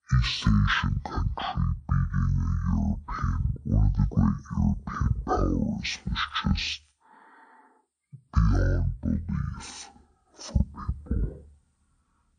East Asian country beating a European one of the great European powers was just beyond belief for people.